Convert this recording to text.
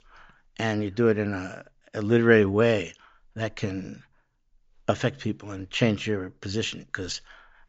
and you do it in a, a literary way, that can affect people and change your position. Because